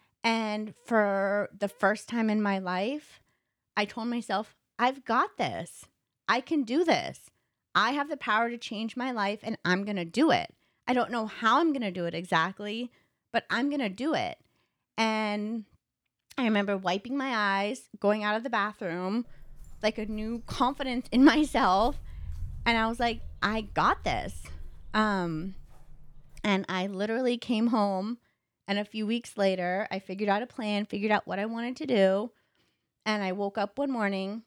And for the first time in my life, I told myself, I've got this, I can do this. I have the power to change my life and I'm gonna do it. I don't know how I'm gonna do it exactly, but I'm gonna do it. And I remember wiping my eyes, going out of the bathroom, like a new confidence in myself. And I was like, I got this. Um, and I literally came home and a few weeks later, I figured out a plan, figured out what I wanted to do. And I woke up one morning,